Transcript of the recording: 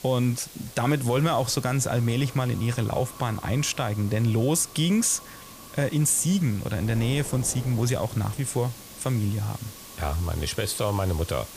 Und damit wollen wir auch so ganz allmählich mal in ihre Laufbahn einsteigen. Denn los ging's in Siegen oder in der Nähe von Siegen, wo sie auch nach wie vor Familie haben. Ja, meine Schwester, meine Mutter